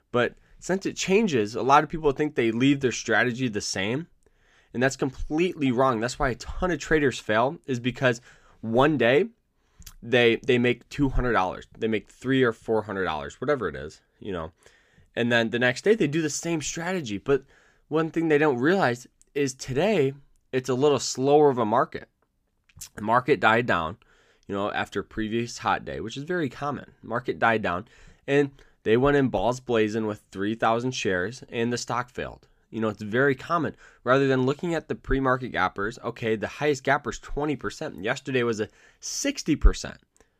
but since it changes a lot of people think they leave their strategy the same and that's completely wrong that's why a ton of traders fail is because one day they, they make $200 they make 3 or $400 whatever it is you know and then the next day they do the same strategy but one thing they don't realize is today it's a little slower of a market the market died down you know after previous hot day which is very common the market died down and they went in balls blazing with 3000 shares and the stock failed you know it's very common. Rather than looking at the pre-market gappers, okay, the highest gapper is twenty percent. Yesterday was a sixty percent.